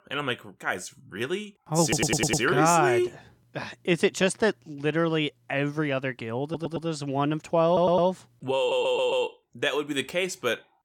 And I'm like, guys, really? Oh Seriously? God. Is it just that literally every other guild is one of 12? Well, that would be the case, but